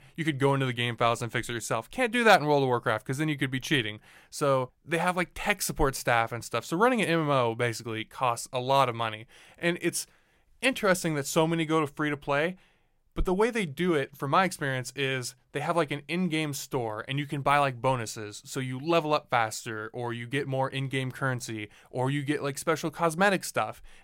you could go into the game files and fix it yourself can't do that in world of warcraft because then you could be cheating so they have like tech support staff and stuff so running an mmo basically costs a lot of money and it's interesting that so many go to free to play but the way they do it, from my experience, is they have like an in-game store, and you can buy like bonuses, so you level up faster, or you get more in-game currency, or you get like special cosmetic stuff.